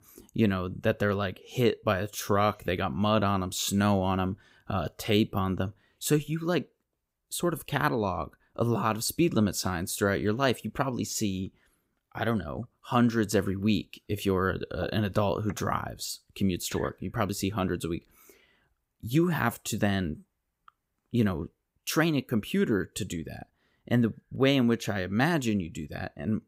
you know, that they're like hit by a truck, they got mud on them, snow on them, uh, tape on them. So you, like, sort of catalog a lot of speed limit signs throughout your life. You probably see I don't know, hundreds every week. If you're a, an adult who drives, commutes to work, you probably see hundreds a week. You have to then, you know, train a computer to do that. And the way in which I imagine you do that, and